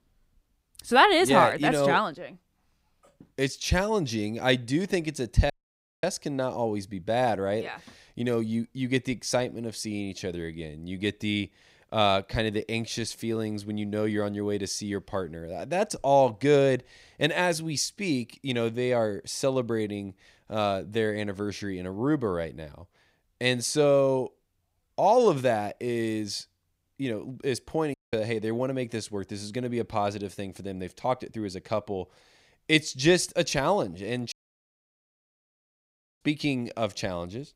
So that is yeah, hard. That's know, challenging. It's challenging. I do think it's a test, test can not always be bad, right? Yeah. You know, you you get the excitement of seeing each other again. You get the uh kind of the anxious feelings when you know you're on your way to see your partner. That, that's all good. And as we speak, you know, they are celebrating uh their anniversary in Aruba right now. And so all of that is you know is pointing to hey they want to make this work this is going to be a positive thing for them they've talked it through as a couple it's just a challenge and challenges speaking of challenges